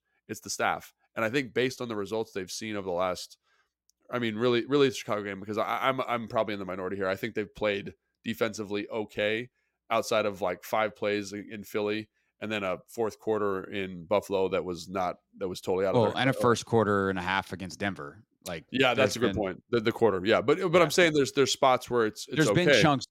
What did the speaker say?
it's the staff. And I think based on the results they've seen over the last, I mean, really, really Chicago game because I, I'm I'm probably in the minority here. I think they've played defensively okay outside of like five plays in, in Philly and then a fourth quarter in Buffalo that was not that was totally out well, of and title. a first quarter and a half against Denver. Like, yeah, that's been- a good point. The, the quarter, yeah, but but yeah. I'm saying there's there's spots where it's there's it's been okay. chunks